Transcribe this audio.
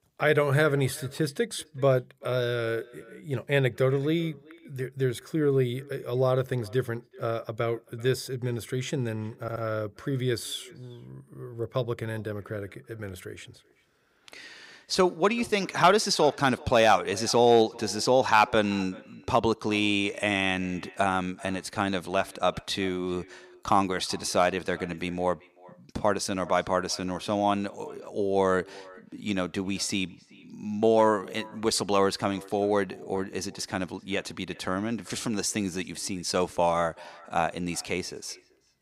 i don't have any statistics but uh, you know anecdotally there, there's clearly a lot of things different uh, about this administration than uh, previous r- republican and democratic administrations so what do you think how does this all kind of play out is this all does this all happen publicly and um, and it's kind of left up to congress to decide if they're going to be more partisan or bipartisan or so on or, or you know do we see more whistleblowers coming forward or is it just kind of yet to be determined just from the things that you've seen so far uh, in these cases